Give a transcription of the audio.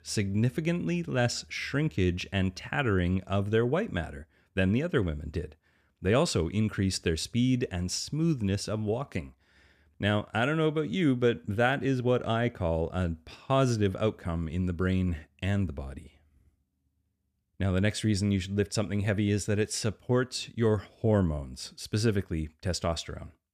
significantly less shrinkage and tattering of their white matter than the other women did. They also increased their speed and smoothness of walking. Now, I don't know about you, but that is what I call a positive outcome in the brain and the body. Now, the next reason you should lift something heavy is that it supports your hormones, specifically testosterone,